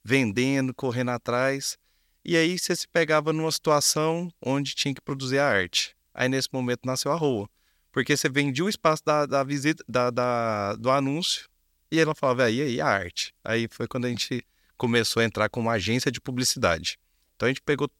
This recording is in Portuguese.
vendendo, correndo atrás. E aí você se pegava numa situação onde tinha que produzir a arte. Aí nesse momento nasceu a Rua. Porque você vendia o espaço da, da visita, da, da, do anúncio e ela falava, ah, e aí a arte? Aí foi quando a gente começou a entrar com agência de publicidade. Então a gente pegou